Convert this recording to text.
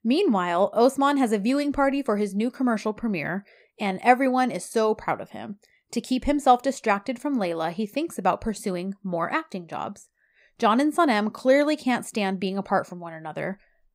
Meanwhile, Osman has a viewing party for his new commercial premiere, and everyone is so proud of him. To keep himself distracted from Layla, he thinks about pursuing more acting jobs. John and Son M clearly can't stand being apart from one another,